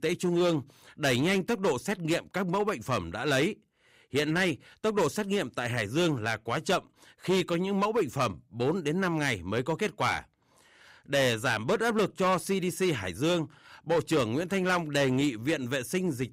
tễ Trung ương đẩy nhanh tốc độ xét nghiệm các mẫu bệnh phẩm đã lấy. Hiện nay, tốc độ xét nghiệm tại Hải Dương là quá chậm, khi có những mẫu bệnh phẩm 4 đến 5 ngày mới có kết quả. Để giảm bớt áp lực cho CDC Hải Dương, Bộ trưởng Nguyễn Thanh Long đề nghị Viện Vệ sinh Dịch